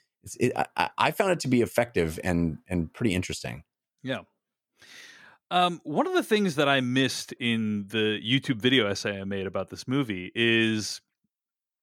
It's, it, I, I found it to be effective and and pretty interesting. Yeah. Um, one of the things that I missed in the YouTube video essay I made about this movie is.